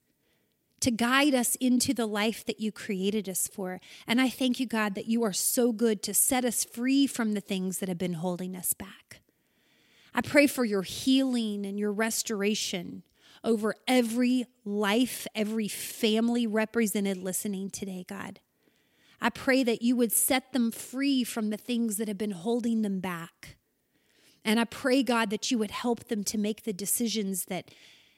to guide us into the life that you created us for. And I thank you, God, that you are so good to set us free from the things that have been holding us back. I pray for your healing and your restoration. Over every life, every family represented listening today, God. I pray that you would set them free from the things that have been holding them back. And I pray, God, that you would help them to make the decisions that